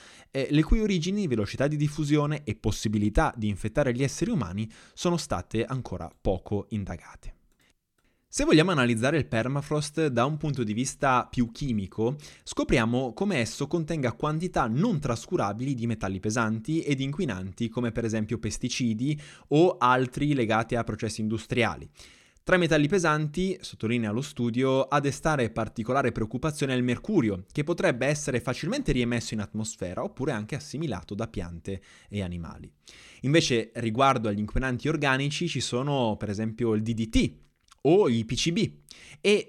e le cui origini, velocità di diffusione e possibilità di infettare gli esseri umani sono state ancora poco indagate. Se vogliamo analizzare il permafrost da un punto di vista più chimico, scopriamo come esso contenga quantità non trascurabili di metalli pesanti ed inquinanti come per esempio pesticidi o altri legati a processi industriali. Tra i metalli pesanti, sottolinea lo studio, a destare particolare preoccupazione è il mercurio, che potrebbe essere facilmente riemesso in atmosfera oppure anche assimilato da piante e animali. Invece riguardo agli inquinanti organici ci sono per esempio il DDT, o i PCB, e